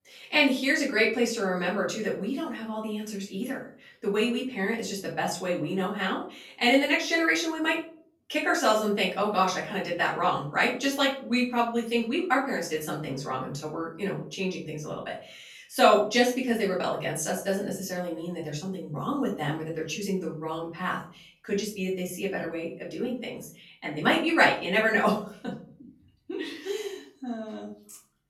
And here's a great place to remember too that we don't have all the answers either. The way we parent is just the best way we know how, and in the next generation we might kick ourselves and think, "Oh gosh, I kind of did that wrong," right? Just like we probably think we our parents did some things wrong, and so we're, you know, changing things a little bit. So, just because they rebel against us doesn't necessarily mean that there's something wrong with them or that they're choosing the wrong path. It could just be that they see a better way of doing things, and they might be right. You never know. uh-